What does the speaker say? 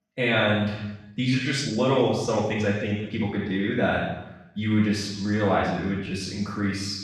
And these are just little, subtle things I think people could do that. You would just realize that it would just increase